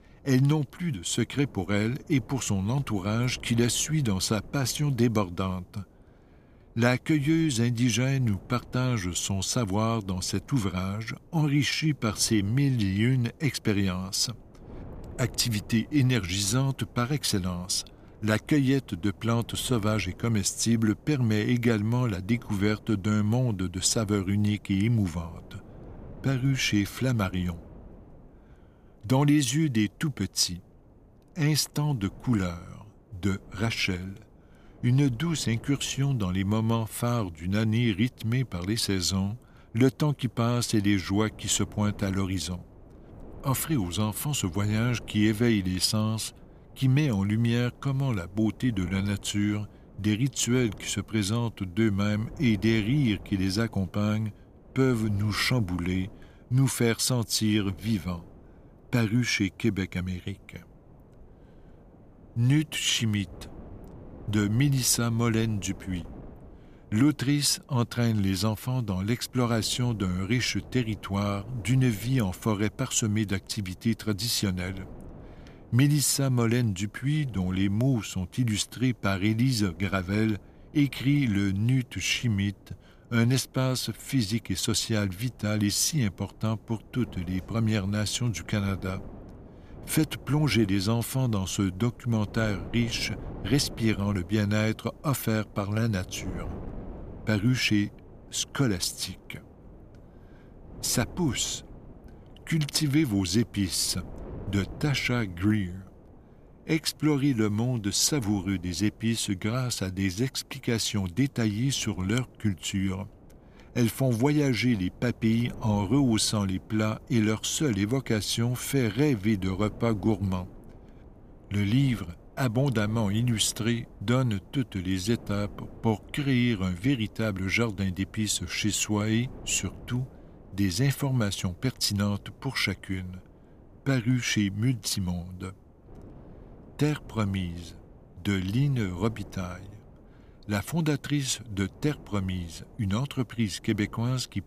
Elles n'ont plus de secret pour elle et pour son entourage qui la suit dans sa passion débordante. La cueilleuse indigène nous partage son savoir dans cet ouvrage enrichi par ses mille et une expériences. Activité énergisante par excellence, la cueillette de plantes sauvages et comestibles permet également la découverte d'un monde de saveurs uniques et émouvantes. Paru chez Flammarion. Dans les yeux des tout petits. Instants de couleur. De Rachel une douce incursion dans les moments phares d'une année rythmée par les saisons, le temps qui passe et les joies qui se pointent à l'horizon. Offrez aux enfants ce voyage qui éveille les sens, qui met en lumière comment la beauté de la nature, des rituels qui se présentent d'eux mêmes et des rires qui les accompagnent peuvent nous chambouler, nous faire sentir vivants, paru chez Québec Amérique. Nut de Melissa Molène Dupuis. L'autrice entraîne les enfants dans l'exploration d'un riche territoire, d'une vie en forêt parsemée d'activités traditionnelles. Mélissa Molène Dupuis, dont les mots sont illustrés par Élise Gravel, écrit le Nut Chimite, un espace physique et social vital et si important pour toutes les Premières Nations du Canada. Faites plonger les enfants dans ce documentaire riche respirant le bien-être offert par la nature, paru chez Scholastique. « Sa pousse Cultivez vos épices !» de Tasha Greer. Explorez le monde savoureux des épices grâce à des explications détaillées sur leur culture. Elles font voyager les papilles en rehaussant les plats et leur seule évocation fait rêver de repas gourmands. Le livre « abondamment illustré donne toutes les étapes pour créer un véritable jardin d'épices chez soi et surtout des informations pertinentes pour chacune. Paru chez Multimonde. Terre promise de Line Robitaille, la fondatrice de Terre promise, une entreprise québécoise qui